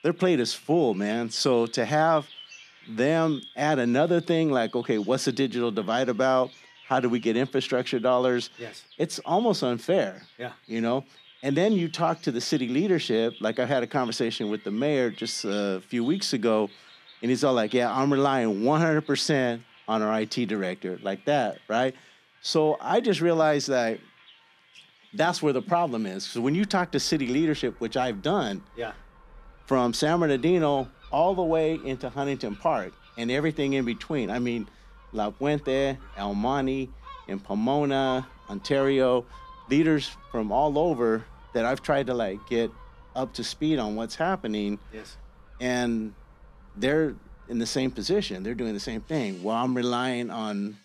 their plate is full, man. So to have them add another thing like, okay, what's the digital divide about? How do we get infrastructure dollars? Yes, it's almost unfair. Yeah, you know. And then you talk to the city leadership, like I had a conversation with the mayor just a few weeks ago, and he's all like, Yeah, I'm relying 100% on our IT director, like that, right? So I just realized that that's where the problem is. So when you talk to city leadership, which I've done, yeah. from San Bernardino all the way into Huntington Park and everything in between, I mean, La Puente, El Monte, in Pomona, Ontario, leaders from all over. That I've tried to like get up to speed on what's happening. Yes. And they're in the same position. They're doing the same thing. Well, I'm relying on,